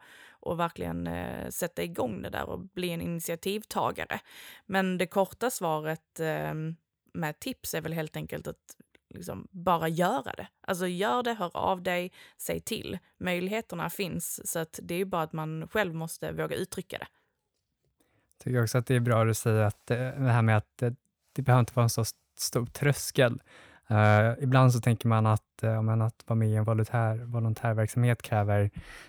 och verkligen eh, sätta igång det där och bli en initiativtagare. Men det korta svaret eh, med tips är väl helt enkelt att Liksom bara göra det. Alltså gör det, hör av dig, säg till. Möjligheterna finns, så att det är bara att man själv måste våga uttrycka det. Jag tycker också att det är bra att du säger, det här med att det behöver inte vara en så stor tröskel. Uh, ibland så tänker man att, att vara med i en volontär, volontärverksamhet kräver